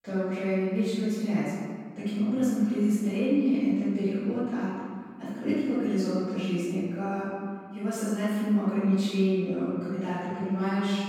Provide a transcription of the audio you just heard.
уже нечего терять. Таким образом, кризис старения ⁇ это переход от открытого горизонта жизни к его сознательному ограничению, когда ты понимаешь,